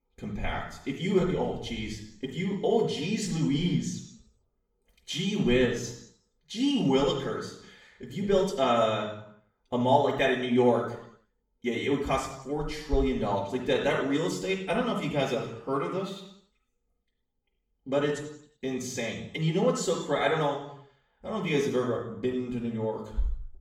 compact. If you oh geez, if you oh geez, Louise, gee whiz, gee Willikers, if you built a a mall like that in New York, yeah, it would cost four trillion dollars. Like that that real estate. I don't know if you guys have heard of this, but it's insane. And you know what's so crazy? I don't know. I don't know if you guys have ever been to New York.